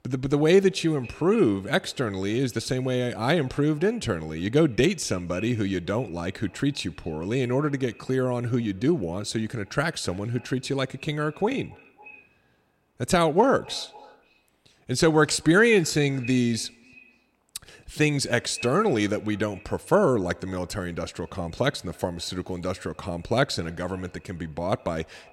But the, but the way that you improve externally is the same way I improved internally. You go date somebody who you don't like, who treats you poorly, in order to get clear on who you do want, so you can attract someone who treats you like a king or a queen. That's how it works. And so we're experiencing these. Things externally that we don't prefer, like the military industrial complex and the pharmaceutical industrial complex, and a government that can be bought by